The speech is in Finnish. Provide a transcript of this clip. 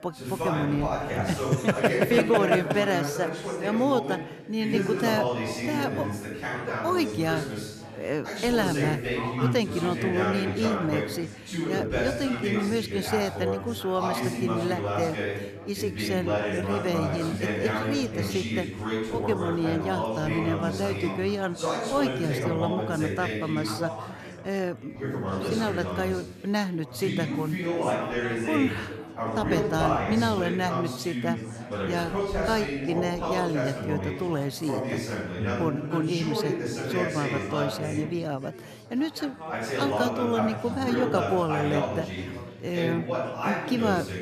po- Pokemonin figuurin perässä ja muuta, niin niinku tämä oikea elämä... Jotenkin on tullut niin ihmeeksi ja jotenkin niin myöskin se, että niin kuin Suomestakin niin lähtee isiksen riveihin, että eikö riitä sitten Pokemonien jahtaaminen, vaan täytyykö ihan oikeasti olla mukana tappamassa. Sinä olet kai jo nähnyt sitä, kun, kun tapetaan. Minä olen mm. nähnyt sitä ja kaikki ne jäljet, joita tulee siitä. Hmm. Kun, kun ihmiset surmaavat toisiaan ja vihaavat. Ja nyt se alkaa tulla niin kuin vähän joka puolelle, että ö, on kiva